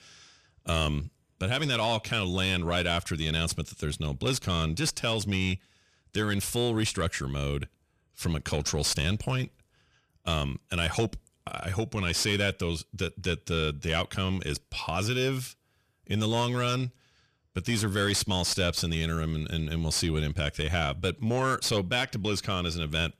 Um, but having that all kind of land right after the announcement that there's no BlizzCon just tells me they're in full restructure mode. From a cultural standpoint, um, and I hope I hope when I say that those that that the the outcome is positive in the long run, but these are very small steps in the interim, and and, and we'll see what impact they have. But more so, back to BlizzCon as an event,